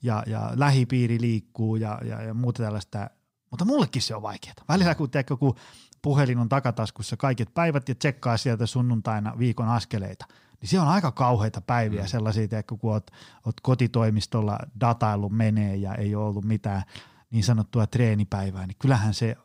Ja, ja lähipiiri liikkuu ja, ja, ja muuta tällaista, mutta mullekin se on vaikeaa. Välillä kun, te, kun puhelin on takataskussa kaiket päivät ja tsekkaa sieltä sunnuntaina viikon askeleita, niin se on aika kauheita päiviä mm. sellaisia, te, kun olet kotitoimistolla datailu menee ja ei ole ollut mitään niin sanottua treenipäivää, niin kyllähän se